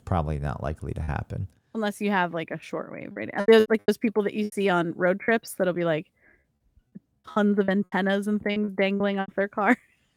probably not likely to happen unless you have like a shortwave radio. Like those people that you see on road trips that'll be like tons of antennas and things dangling off their car.